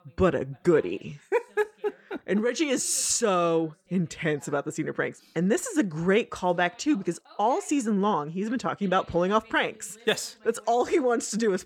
but a goodie. and reggie is so intense about the senior pranks and this is a great callback too because all season long he's been talking about pulling off pranks yes that's all he wants to do is